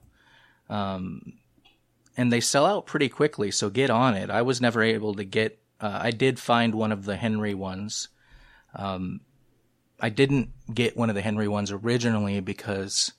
and they sell out pretty quickly, so get on it. i was never able to get, uh, i did find one of the henry ones. Um, i didn't get one of the henry ones originally because,